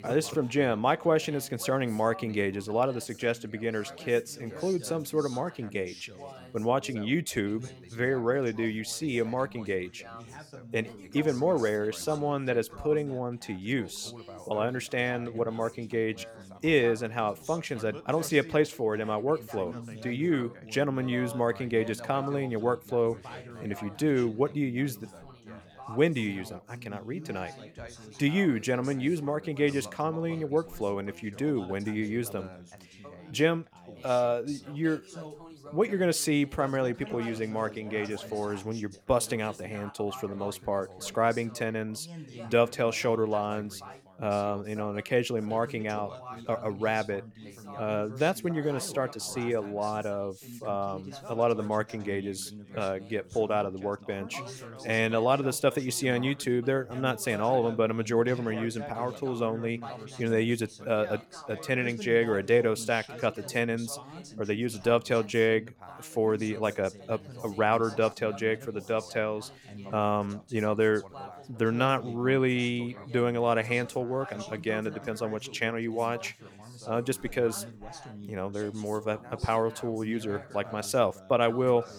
this is from Jim. My question is concerning marking gauges. A lot of the suggested beginners' kits include some sort of marking gauge. When watching YouTube, very rarely do you see a marking gauge. And even more rare is someone that is putting one to use. While I understand what a marking gauge is, is and how it functions. I, I don't see a place for it in my workflow. Do you, gentlemen, use marking gauges commonly in your workflow? And if you do, what do you use th- when do you use them? I cannot read tonight. Do you, gentlemen, use marking gauges commonly in your workflow? And if you do, when do you use them? Jim, uh you're what you're gonna see primarily people using marking gauges for is when you're busting out the hand tools for the most part, scribing tenons, dovetail shoulder lines, uh, you know, and occasionally marking out a rabbit, uh, that's when you're going to start to see a lot of, um, a lot of the marking gauges, uh, get pulled out of the workbench. And a lot of the stuff that you see on YouTube there, I'm not saying all of them, but a majority of them are using power tools only, you know, they use a, a, a tenoning jig or a dado stack to cut the tenons, or they use a dovetail jig for the, like a, a, a router dovetail jig for the dovetails. Um, you know, they're, they're not really doing a lot of hand tool work um, again it depends on which channel you watch uh, just because you know they're more of a, a power tool user like myself but i will